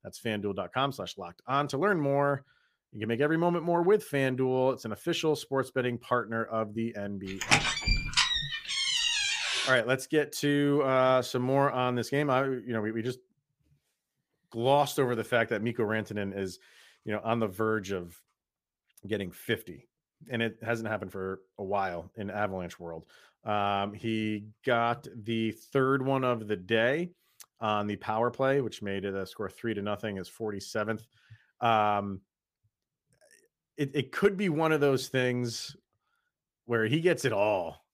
that's fanduel.com slash locked on to learn more you can make every moment more with FanDuel. It's an official sports betting partner of the NBA. All right, let's get to uh, some more on this game. I, you know, we, we just glossed over the fact that Miko Rantanen is, you know, on the verge of getting fifty, and it hasn't happened for a while in Avalanche world. Um, he got the third one of the day on the power play, which made it a score three to nothing. is forty seventh. It, it could be one of those things where he gets it all